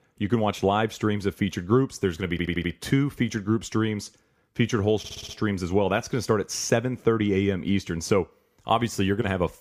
You can watch live streams of featured groups. There's going to be two featured group streams, featured whole streams as well. That's going to start at 7.30 a.m. Eastern. So obviously, you're going to have a